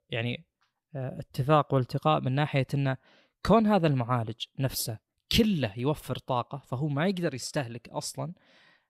يعني اتفاق والتقاء من ناحيه انه كون هذا المعالج نفسه كله يوفر طاقه فهو ما يقدر يستهلك اصلا